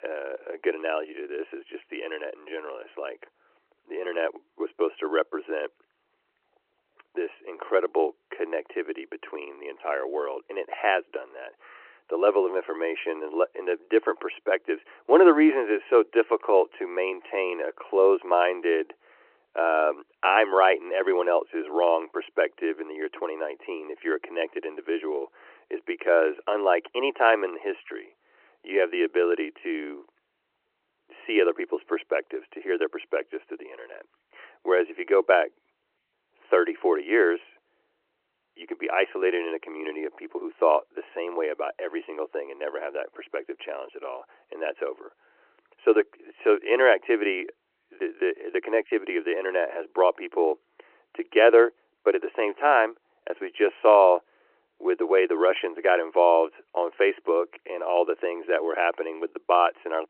a, a good analogy to this is just the internet in general it's like the internet was supposed to represent this incredible connectivity between the entire world and it has done that the level of information and, le- and the different perspectives. One of the reasons it's so difficult to maintain a close-minded um, I'm right and everyone else is wrong perspective in the year 2019 if you're a connected individual is because unlike any time in history, you have the ability to see other people's perspectives, to hear their perspectives through the internet. Whereas if you go back 30, 40 years, you could be isolated in a community of people who thought the same way about every single thing and never have that perspective challenged at all. and that's over. So the, so interactivity, the, the, the connectivity of the internet has brought people together. but at the same time, as we just saw with the way the Russians got involved on Facebook and all the things that were happening with the bots in our